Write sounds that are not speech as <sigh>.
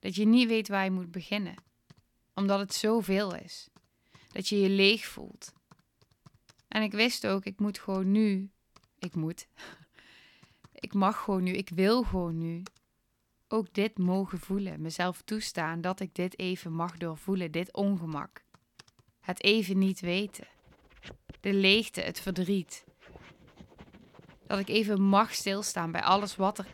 Dat je niet weet waar je moet beginnen. Omdat het zoveel is. Dat je je leeg voelt. En ik wist ook, ik moet gewoon nu, ik moet, <laughs> ik mag gewoon nu, ik wil gewoon nu ook dit mogen voelen. Mezelf toestaan dat ik dit even mag doorvoelen, dit ongemak. Het even niet weten. De leegte, het verdriet. Dat ik even mag stilstaan bij alles wat er